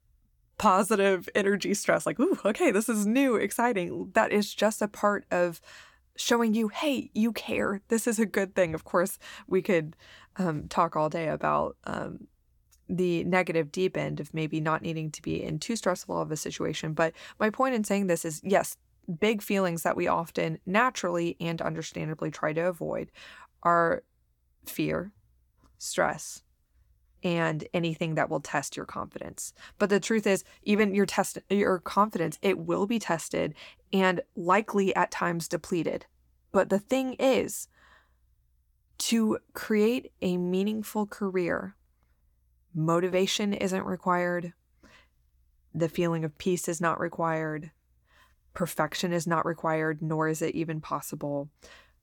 Positive energy, stress like ooh, okay, this is new, exciting. That is just a part of showing you, hey, you care. This is a good thing. Of course, we could um, talk all day about um, the negative deep end of maybe not needing to be in too stressful of a situation. But my point in saying this is, yes, big feelings that we often naturally and understandably try to avoid are fear, stress and anything that will test your confidence but the truth is even your test your confidence it will be tested and likely at times depleted but the thing is to create a meaningful career motivation isn't required the feeling of peace is not required perfection is not required nor is it even possible